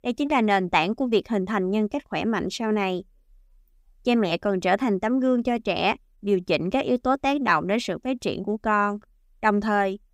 đây chính là nền tảng của việc hình thành nhân cách khỏe mạnh sau này cha mẹ còn trở thành tấm gương cho trẻ điều chỉnh các yếu tố tác động đến sự phát triển của con đồng thời